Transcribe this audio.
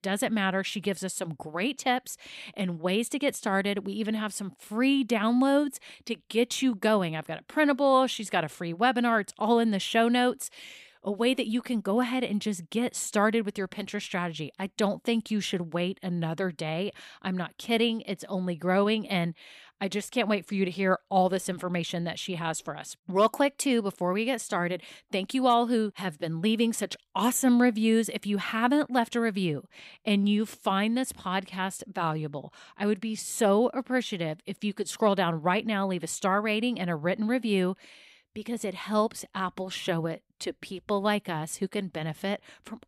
doesn't matter. She gives us some great tips and ways to get started. We even have some free downloads to get you going. I've got a printable, she's got a free webinar. It's all in the show notes. A way that you can go ahead and just get started with your Pinterest strategy. I don't think you should wait another day. I'm not kidding. It's only growing. And I just can't wait for you to hear all this information that she has for us. Real quick, too, before we get started, thank you all who have been leaving such awesome reviews. If you haven't left a review and you find this podcast valuable, I would be so appreciative if you could scroll down right now, leave a star rating and a written review because it helps apple show it to people like us who can benefit from